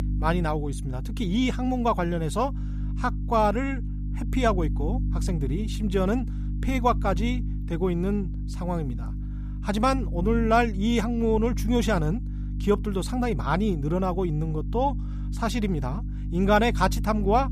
많이 나오고 있습니다 특히 이 학문과 관련해서 학과를 회피하고 있고 학생들이 심지어는 폐과까지 되고 있는 상황입니다 하지만 오늘날 이 학문을 중요시하는 기업들도 상당히 많이 늘어나고 있는 것도 사실입니다 인간의 가치 탐구와